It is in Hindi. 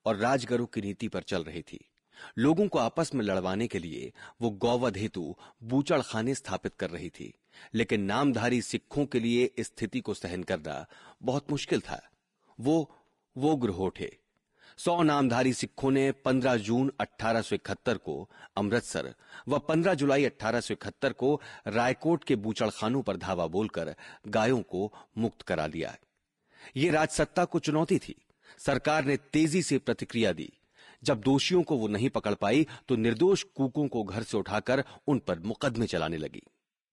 और राजगरो की नीति पर चल रही थी लोगों को आपस में लड़वाने के लिए वो गौवध हेतु बूचड़खाने स्थापित कर रही थी लेकिन नामधारी सिखों के लिए स्थिति को सहन करना बहुत मुश्किल था वो वो उठे सौ नामधारी सिखों ने 15 जून अट्ठारह को अमृतसर व 15 जुलाई अठारह को रायकोट के बूचड़खानों पर धावा बोलकर गायों को मुक्त करा दिया यह राजसत्ता को चुनौती थी सरकार ने तेजी से प्रतिक्रिया दी जब दोषियों को वो नहीं पकड़ पाई तो निर्दोष कुकों को घर से उठाकर उन पर मुकदमे चलाने लगी